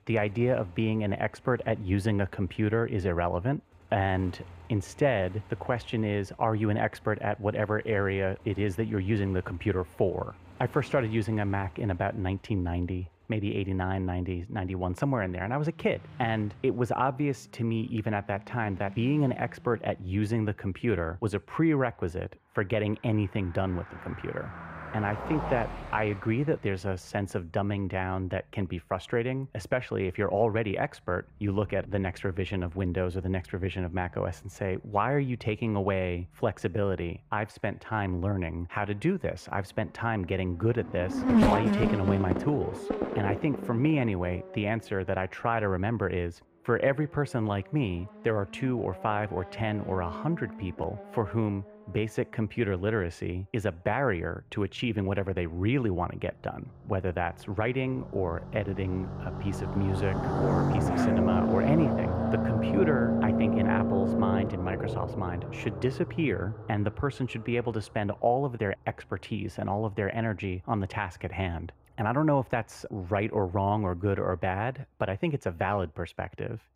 the idea of being an expert at using a computer is irrelevant and Instead, the question is Are you an expert at whatever area it is that you're using the computer for? I first started using a Mac in about 1990, maybe 89, 90, 91, somewhere in there. And I was a kid. And it was obvious to me, even at that time, that being an expert at using the computer was a prerequisite for getting anything done with the computer and i think that i agree that there's a sense of dumbing down that can be frustrating especially if you're already expert you look at the next revision of windows or the next revision of mac os and say why are you taking away flexibility i've spent time learning how to do this i've spent time getting good at this why are you taking away my tools and i think for me anyway the answer that i try to remember is for every person like me there are two or five or ten or a hundred people for whom Basic computer literacy is a barrier to achieving whatever they really want to get done, whether that's writing or editing a piece of music or a piece of cinema or anything. The computer, I think, in Apple's mind, in Microsoft's mind, should disappear, and the person should be able to spend all of their expertise and all of their energy on the task at hand. And I don't know if that's right or wrong or good or bad, but I think it's a valid perspective.